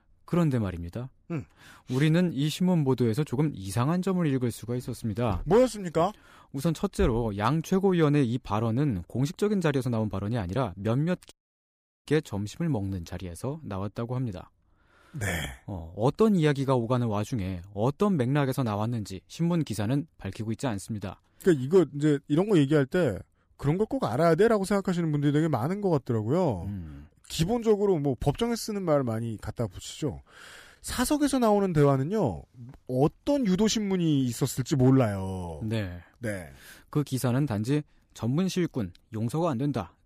그런데 말입니다. 음. 우리는 이 신문보도에서 조금 이상한 점을 읽을 수가 있었습니다. 뭐였습니까? 우선 첫째로 양 최고위원의 이 발언은 공식적인 자리에서 나온 발언이 아니라 몇몇 기자들과 함께 점심을 먹는 자리에서 나왔다고 합니다. 네. 어, 어떤 이야기가 오가는 와중에 어떤 맥락에서 나왔는지 신문기사는 밝히고 있지 않습니다. 그러니까 이거 이제 이런 거 얘기할 때 그런 거꼭 알아야 돼라고 생각하시는 분들이 되게 많은 것 같더라고요. 음. 기본적으로 뭐 법정에 쓰는 말 많이 갖다 붙이죠. 사석에서 나오는 대화는요, 어떤 유도 신문이 있었을지 몰라요. 네, 네. 그 기사는 단지 전문 실꾼 용서가 안 된다